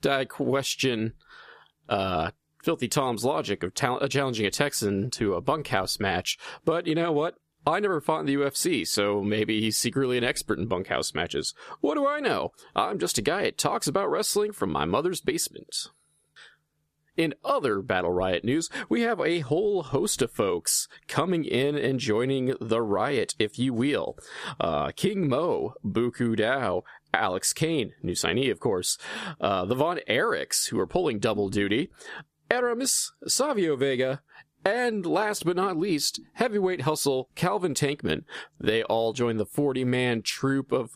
I question uh, Filthy Tom's logic of ta- challenging a Texan to a bunkhouse match. But, you know what? i never fought in the ufc so maybe he's secretly an expert in bunkhouse matches what do i know i'm just a guy that talks about wrestling from my mother's basement in other battle riot news we have a whole host of folks coming in and joining the riot if you will uh, king mo buku dao alex kane new signee of course uh, the von Erics who are pulling double duty aramis savio vega and last but not least, heavyweight hustle Calvin Tankman. They all join the 40-man troop of